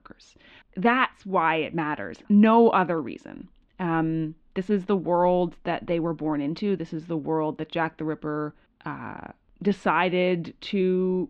That's why it matters. No other reason. Um this is the world that they were born into. This is the world that Jack the Ripper uh, decided to